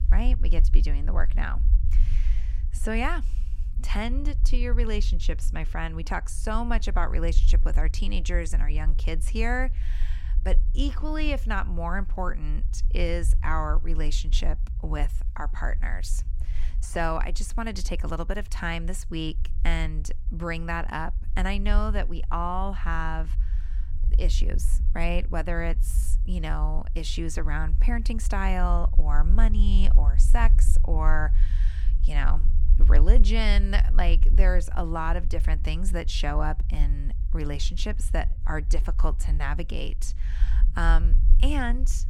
right we get to be doing the work now so yeah tend to your relationships my friend we talk so much about relationship with our teenagers and our young kids here but equally, if not more important, is our relationship with our partners. So I just wanted to take a little bit of time this week and bring that up. And I know that we all have issues, right? Whether it's, you know, issues around parenting style or money or sex or, you know, Religion, like there's a lot of different things that show up in relationships that are difficult to navigate. Um, and